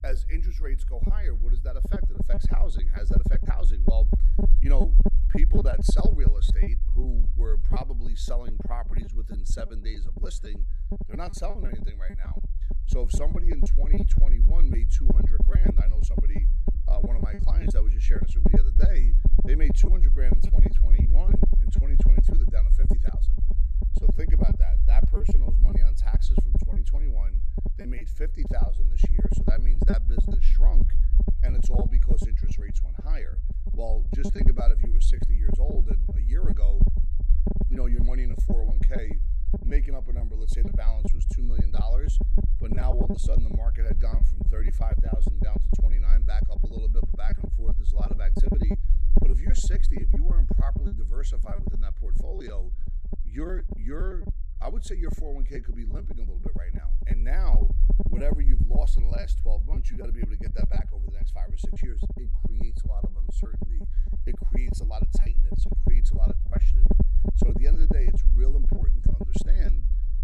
As interest rates go higher, what does that affect? It affects housing. How does that affect housing? Well, you know, people that sell real estate who were probably selling properties within seven days of listing, they're not selling anything right now. So if somebody in 2021 made 200 grand, I know somebody, uh, one of my clients that was just sharing this with me the other day, they made 200 grand in 2021. In 2022, they're down to 50,000. So think about that. That person owes money on taxes from 2021 they made $50000 this year so that means that business shrunk and it's all because interest rates went higher well just think about if you were 60 years old and a year ago you know you're money in a 401k making up a number let's say the balance was $2 million but now all of a sudden the market had gone from $35,000 down to 29 back up a little bit but back and forth there's a lot of activity but if you're 60 if you weren't properly diversified within that portfolio you're you're I would say your 401k could be limping a little bit right now. And now, whatever you've lost in the last 12 months, you got to be able to get that back over the next five or six years. It creates a lot of uncertainty, it creates a lot of tightness, it creates a lot of questioning. So, at the end of the day, it's real important to understand